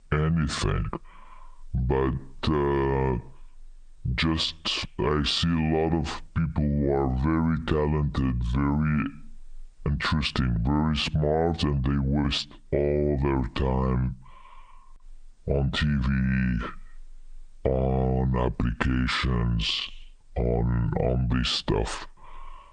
anything but uh, just i see a lot of people who are very talented very interesting very smart and they waste all their time on tv on applications on on this stuff